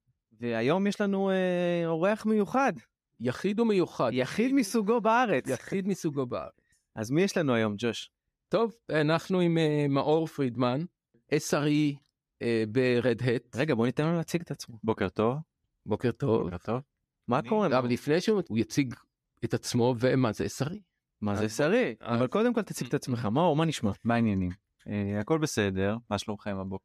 והיום יש לנו אורח מיוחד יחיד ומיוחד יחיד מסוגו בארץ יחיד מסוגו בארץ אז מי יש לנו היום ג'וש טוב אנחנו עם מאור פרידמן sre ברדהט רגע בוא ניתן לנו להציג את עצמו בוקר טוב בוקר טוב בוקר טוב טוב טוב. מה קורה לפני שהוא יציג את עצמו ומה זה שרי מה זה שרי אבל קודם כל תציג את עצמך מה מה נשמע מה העניינים הכל בסדר מה שלומך עם